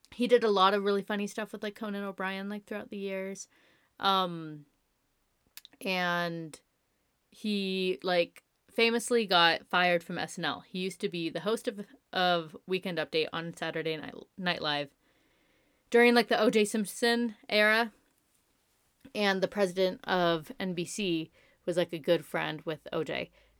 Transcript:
He did a lot of really funny stuff with like Conan O'Brien like throughout the years. Um and he like famously got fired from SNL. He used to be the host of of Weekend Update on Saturday Night Night Live during like the oj simpson era and the president of nbc was like a good friend with oj